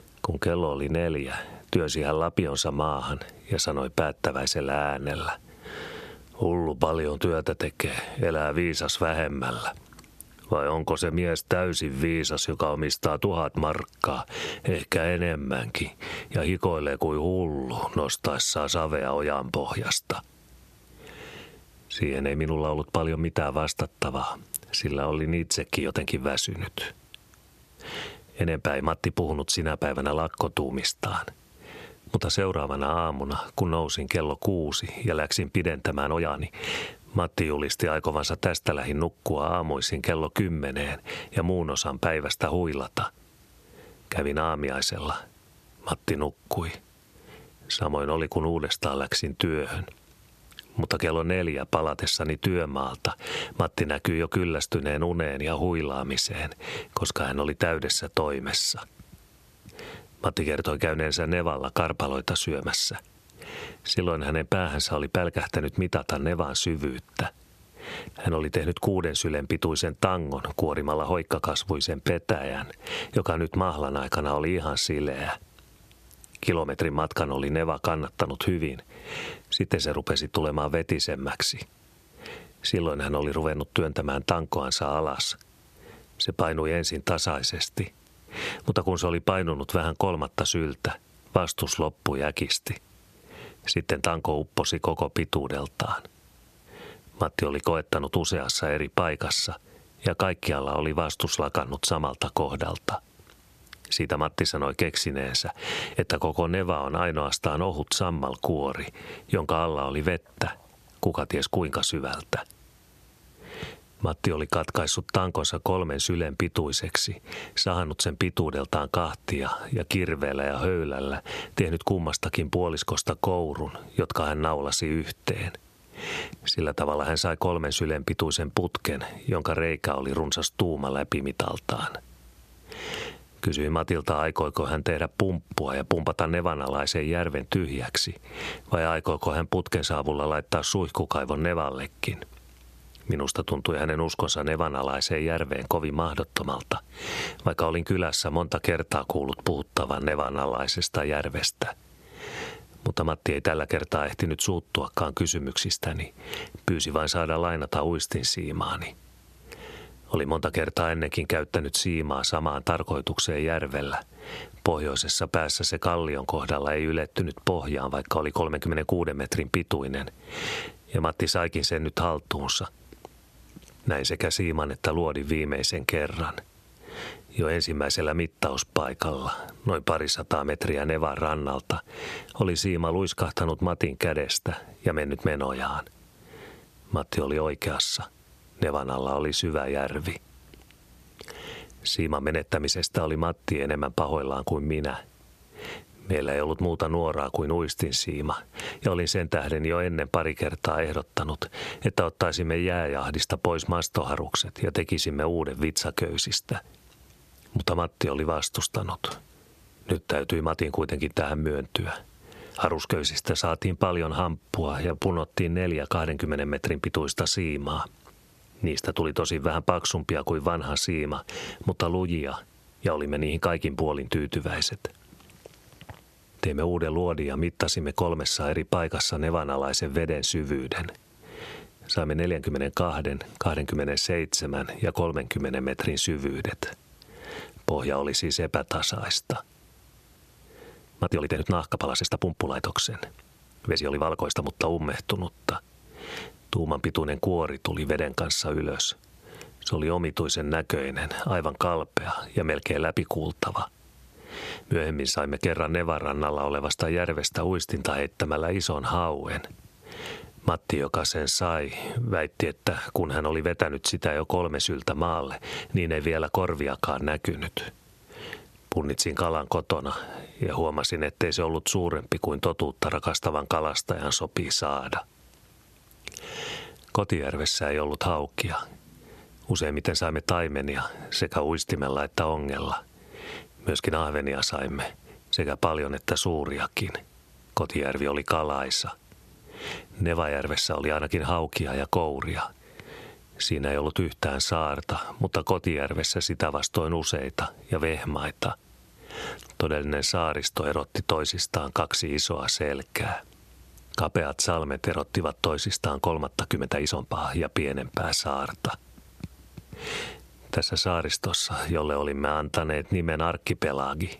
Kun kello oli neljä, työsi hän lapionsa maahan ja sanoi päättäväisellä äänellä. Hullu paljon työtä tekee, elää viisas vähemmällä. Vai onko se mies täysin viisas, joka omistaa tuhat markkaa, ehkä enemmänkin, ja hikoilee kuin hullu nostaessaan savea ojan pohjasta? Siihen ei minulla ollut paljon mitään vastattavaa, sillä olin itsekin jotenkin väsynyt. Enempää ei Matti puhunut sinä päivänä lakkotuumistaan mutta seuraavana aamuna, kun nousin kello kuusi ja läksin pidentämään ojaani, Matti julisti aikovansa tästä lähin nukkua aamuisin kello kymmeneen ja muun osan päivästä huilata. Kävin aamiaisella. Matti nukkui. Samoin oli, kun uudestaan läksin työhön. Mutta kello neljä palatessani työmaalta Matti näkyi jo kyllästyneen uneen ja huilaamiseen, koska hän oli täydessä toimessa. Matti kertoi käyneensä Nevalla karpaloita syömässä. Silloin hänen päähänsä oli pälkähtänyt mitata Nevan syvyyttä. Hän oli tehnyt kuuden sylen pituisen tangon kuorimalla hoikkakasvuisen petäjän, joka nyt mahlan aikana oli ihan sileä. Kilometrin matkan oli Neva kannattanut hyvin. Sitten se rupesi tulemaan vetisemmäksi. Silloin hän oli ruvennut työntämään tankoansa alas. Se painui ensin tasaisesti, mutta kun se oli painunut vähän kolmatta syltä, vastus loppui äkisti. Sitten tanko upposi koko pituudeltaan. Matti oli koettanut useassa eri paikassa ja kaikkialla oli vastus lakannut samalta kohdalta. Siitä Matti sanoi keksineensä, että koko neva on ainoastaan ohut sammalkuori, jonka alla oli vettä, kuka ties kuinka syvältä. Matti oli katkaissut tankonsa kolmen sylen pituiseksi – sahannut sen pituudeltaan kahtia ja kirveellä ja höylällä tehnyt kummastakin puoliskosta kourun, jotka hän naulasi yhteen. Sillä tavalla hän sai kolmen sylen pituisen putken, jonka reikä oli runsas tuumalla läpimitaltaan. Kysyi Matilta, aikoiko hän tehdä pumppua ja pumpata nevanalaisen järven tyhjäksi, vai aikoiko hän putken saavulla laittaa suihkukaivon nevallekin. Minusta tuntui hänen uskonsa nevanalaiseen järveen kovin mahdottomalta vaikka olin kylässä monta kertaa kuullut puhuttavan nevanalaisesta järvestä. Mutta Matti ei tällä kertaa ehtinyt suuttuakaan kysymyksistäni, pyysi vain saada lainata uistin siimaani. Oli monta kertaa ennenkin käyttänyt siimaa samaan tarkoitukseen järvellä. Pohjoisessa päässä se kallion kohdalla ei ylettynyt pohjaan, vaikka oli 36 metrin pituinen. Ja Matti saikin sen nyt haltuunsa. Näin sekä siiman että luodin viimeisen kerran jo ensimmäisellä mittauspaikalla, noin parisataa metriä Nevan rannalta, oli siima luiskahtanut Matin kädestä ja mennyt menojaan. Matti oli oikeassa. Nevanalla oli syvä järvi. Siiman menettämisestä oli Matti enemmän pahoillaan kuin minä. Meillä ei ollut muuta nuoraa kuin uistin siima, ja olin sen tähden jo ennen pari kertaa ehdottanut, että ottaisimme jääjahdista pois mastoharukset ja tekisimme uuden vitsaköysistä. Mutta Matti oli vastustanut. Nyt täytyi Matin kuitenkin tähän myöntyä. Harusköisistä saatiin paljon hamppua ja punottiin neljä 20 metrin pituista siimaa. Niistä tuli tosi vähän paksumpia kuin vanha siima, mutta lujia ja olimme niihin kaikin puolin tyytyväiset. Teimme uuden luodin ja mittasimme kolmessa eri paikassa nevanalaisen veden syvyyden. Saimme 42, 27 ja 30 metrin syvyydet. Pohja oli siis epätasaista. Matti oli tehnyt nahkapalasesta pumppulaitoksen. Vesi oli valkoista, mutta ummehtunutta. Tuuman pituinen kuori tuli veden kanssa ylös. Se oli omituisen näköinen, aivan kalpea ja melkein läpikuultava. Myöhemmin saimme kerran Nevarannalla olevasta järvestä uistinta heittämällä ison hauen. Matti, joka sen sai, väitti, että kun hän oli vetänyt sitä jo kolme syltä maalle, niin ei vielä korviakaan näkynyt. Punnitsin kalan kotona ja huomasin, ettei se ollut suurempi kuin totuutta rakastavan kalastajan sopii saada. Kotijärvessä ei ollut haukkia. Useimmiten saimme taimenia, sekä uistimella että ongella. Myöskin ahvenia saimme, sekä paljon että suuriakin. Kotijärvi oli kalaisa. Nevajärvessä oli ainakin haukia ja kouria. Siinä ei ollut yhtään saarta, mutta kotijärvessä sitä vastoin useita ja vehmaita. Todellinen saaristo erotti toisistaan kaksi isoa selkää. Kapeat salmet erottivat toisistaan kolmattakymmentä isompaa ja pienempää saarta. Tässä saaristossa, jolle olimme antaneet nimen arkkipelaagi,